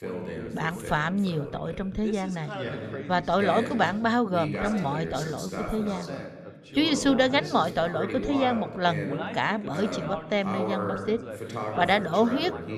Bạn phạm nhiều tội trong thế gian này. Và tội lỗi của bạn bao gồm trong mọi tội lỗi của thế gian. Chúa Giêsu đã gánh mọi tội lỗi của thế gian một lần đủ cả bởi chịu bắp tem nơi dân bắp tít và đã đổ huyết